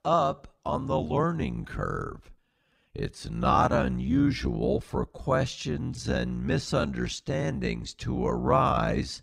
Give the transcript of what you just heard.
up on the learning curve it's not unusual for questions and misunderstandings to arise